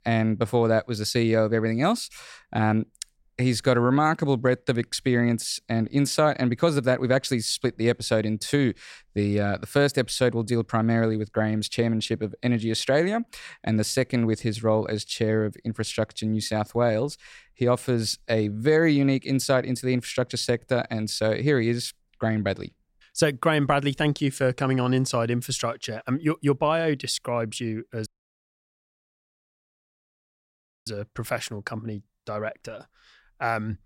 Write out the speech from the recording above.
and before that was the CEO of everything else. Um, he's got a remarkable breadth of experience and insight, and because of that, we've actually split the episode in two. The, uh, the first episode will deal primarily with Graham's chairmanship of Energy Australia, and the second with his role as chair of Infrastructure New South Wales. He offers a very unique insight into the infrastructure sector, and so here he is, Graham Bradley. So, Graham Bradley, thank you for coming on Inside Infrastructure. Um, your, your bio describes you as a professional company director. Um,